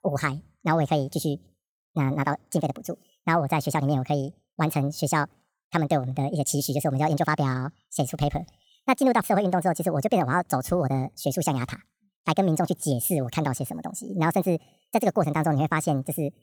无害，然后我也可以继续那拿,拿到经费的补助，然后我在学校里面我可以完成学校他们对我们的一些期许，就是我们要研究发表，写出 paper。那进入到社会运动之后，其实我就变成我要走出我的学术象牙塔。来跟民众去解释我看到些什么东西，然后甚至在这个过程当中，你会发现，就是